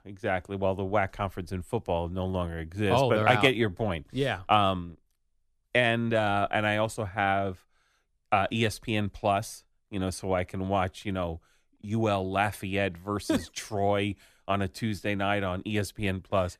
exactly. Well, the WAC conference in football no longer exists. Oh, but they're I out. get your point. Yeah, Um. And uh, and I also have uh, ESPN Plus, you know, so I can watch, you know, UL Lafayette versus Troy on a Tuesday night on ESPN Plus,